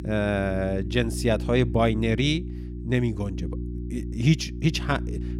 جنسیت های باینری نمی گنجه هیچ هیچ